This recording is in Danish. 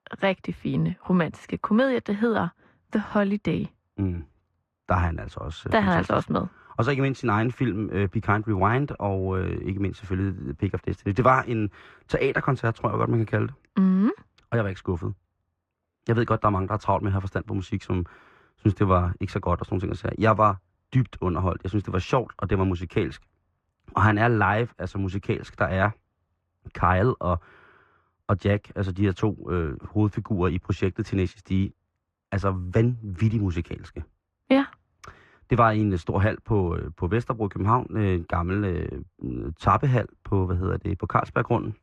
rigtig fine romantiske komedie, der hedder The Holiday. Mm. Der har han altså også, der han altså også med. Og så ikke mindst sin egen film, æh, Be Kind, Rewind, og øh, ikke mindst selvfølgelig Pick of Death. Det var en teaterkoncert, tror jeg godt, man kan kalde det. Mm. Og jeg var ikke skuffet. Jeg ved godt, der er mange, der har travlt med at have forstand på musik, som synes, det var ikke så godt og sådan nogle ting at Jeg var dybt underholdt. Jeg synes, det var sjovt, og det var musikalsk. Og han er live, altså musikalsk. Der er Kyle og og Jack, altså de her to øh, hovedfigurer i projektet til de Stige, altså vanvittigt musikalske. Ja, yeah. Det var i en stor hal på, på Vesterbro i København, en gammel øh, tappehal på Karlsbergrunden,